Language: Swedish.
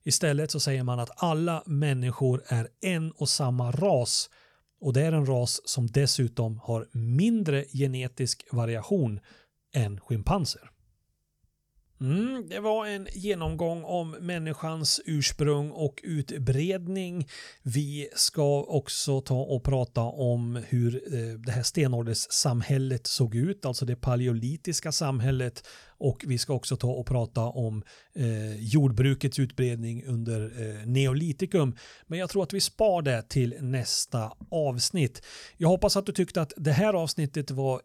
Istället så säger man att alla människor är en och samma ras och det är en ras som dessutom har mindre genetisk variation än schimpanser. Mm, det var en genomgång om människans ursprung och utbredning. Vi ska också ta och prata om hur det här samhället såg ut, alltså det paleolitiska samhället och vi ska också ta och prata om eh, jordbrukets utbredning under eh, neolitikum. Men jag tror att vi spar det till nästa avsnitt. Jag hoppas att du tyckte att det här avsnittet var